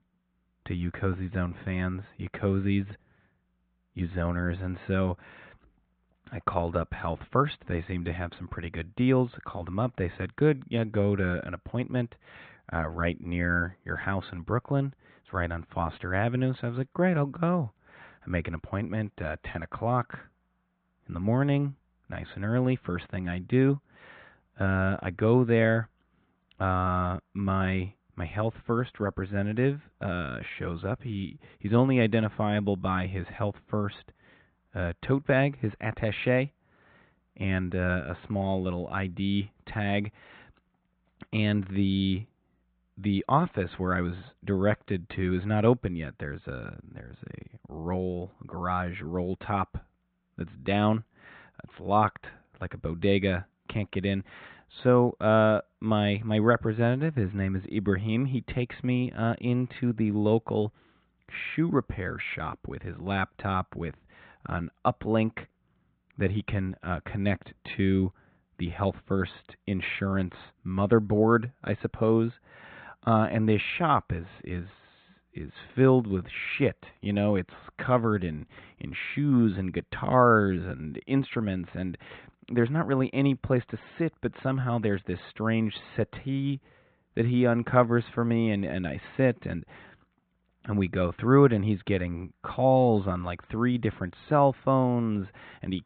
to you cozy zone fans, you cozies, you zoners, and so I called up health first. They seemed to have some pretty good deals. I called them up, they said, good, yeah, go to an appointment. Uh, right near your house in Brooklyn, it's right on Foster Avenue. So I was like, "Great, I'll go." I make an appointment, uh, ten o'clock in the morning, nice and early. First thing I do, uh, I go there. Uh, my my Health First representative uh, shows up. He he's only identifiable by his Health First uh, tote bag, his attache, and uh, a small little ID tag, and the the office where i was directed to is not open yet there's a there's a roll garage roll top that's down it's locked like a bodega can't get in so uh my my representative his name is ibrahim he takes me uh into the local shoe repair shop with his laptop with an uplink that he can uh connect to the health first insurance motherboard i suppose uh, and this shop is, is, is filled with shit. You know, it's covered in, in shoes and guitars and instruments, and there's not really any place to sit, but somehow there's this strange settee that he uncovers for me, and, and I sit and. And we go through it, and he's getting calls on like three different cell phones. And he